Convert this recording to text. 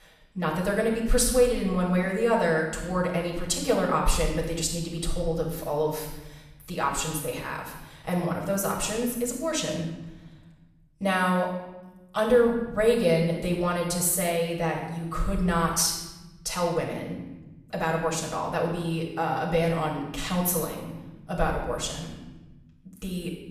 Not that they're going to be persuaded in one way or the other toward any particular option, but they just need to be told of all of the options they have. And one of those options is abortion. Now, under Reagan, they wanted to say that you could not tell women about abortion at all. That would be uh, a ban on counseling about abortion. The